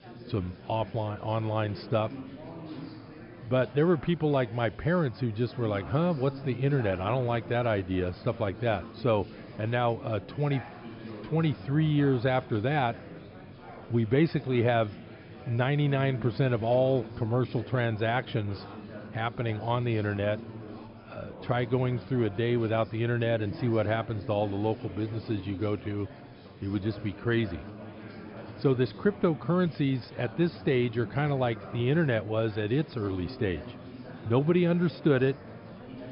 some offline online stuff but there were people like my parents who just were like, huh, what's the internet? I don't like that idea, stuff like that. So, and now, uh, 20, 23 years after that, we basically have 99% of all commercial transactions happening on the internet. Uh, try going through a day without the internet and see what happens to all the local businesses you go to. It would just be crazy so this cryptocurrencies at this stage are kind of like the internet was at its early stage. nobody understood it,